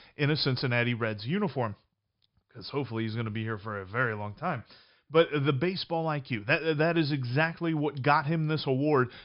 in a Cincinnati Reds uniform because hopefully he's going to be here for a very long time. But the baseball IQ, that, that is exactly what got him this award.